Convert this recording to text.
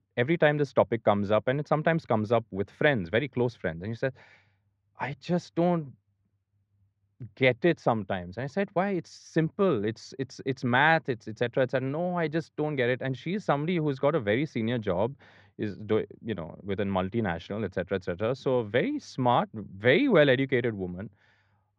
every time this topic comes up and it sometimes comes up with friends very close friends and you say i just don't Get it sometimes, and I said, "Why? It's simple. It's it's it's math. It's etc. Cetera, etc." Cetera. No, I just don't get it. And she's somebody who's got a very senior job, is do, you know within multinational, etc. Cetera, etc. Cetera. So a very smart, very well educated woman,